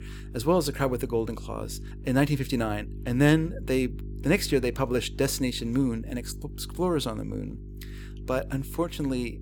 as well as the crab with the golden claws in 1959 and then they the next year they published destination moon and explorers on the moon but unfortunately,